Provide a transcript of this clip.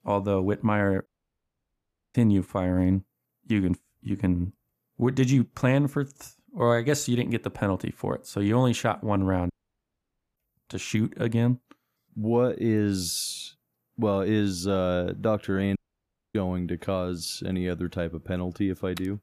Although Whitmire, continue firing, you can you can. What, did you plan for, th- or I guess you didn't get the penalty for it, so you only shot one round. to shoot again? What is, well, is uh, Doctor Andrews going to cause any other type of penalty if I do?